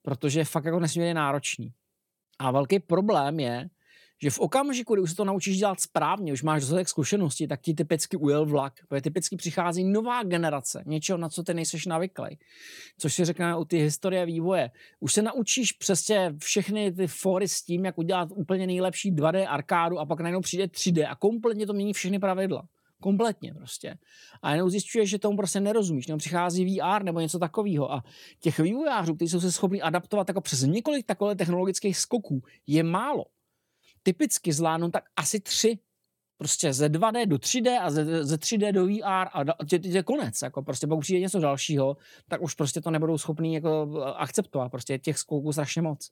Protože je fakt jako nesmírně náročný. A velký problém je, že v okamžiku, kdy už se to naučíš dělat správně, už máš dostatek zkušenosti, tak ti typicky ujel vlak, protože typicky přichází nová generace, něčeho, na co ty nejseš navyklý. Což si řekne u ty historie vývoje. Už se naučíš přesně všechny ty fory s tím, jak udělat úplně nejlepší 2D arkádu a pak najednou přijde 3D a kompletně to mění všechny pravidla. Kompletně prostě. A jenom zjišťuješ, že tomu prostě nerozumíš. Nebo přichází VR nebo něco takového. A těch vývojářů, kteří jsou se schopni adaptovat jako přes několik takových technologických skoků, je málo typicky zlánu, tak asi tři. Prostě ze 2D do 3D a ze, 3D do VR a d- d- d- konec. Jako prostě, pokud přijde něco dalšího, tak už prostě to nebudou schopni jako akceptovat. Prostě těch skouků strašně moc.